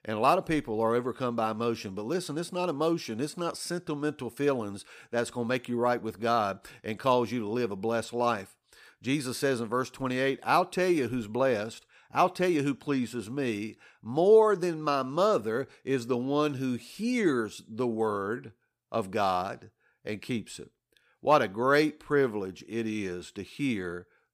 And a lot of people are overcome by emotion. But listen, it's not emotion, it's not sentimental feelings that's going to make you right with God and cause you to live a blessed life. Jesus says in verse 28, I'll tell you who's blessed. I'll tell you who pleases me more than my mother is the one who hears the word of God and keeps it. What a great privilege it is to hear